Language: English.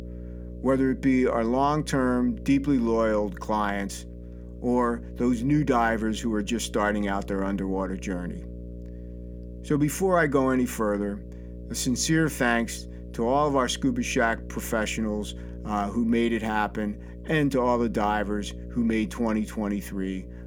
whether it be our long term, deeply loyal clients or those new divers who are just starting out their underwater journey. So before I go any further, a sincere thanks. To all of our scuba shack professionals uh, who made it happen, and to all the divers who made 2023